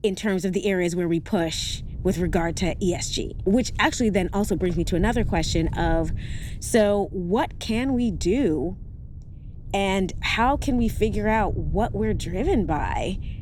in terms of the areas where we push with regard to ESG, which actually then also brings me to another question of so what can we do and how can we figure out what we're driven by?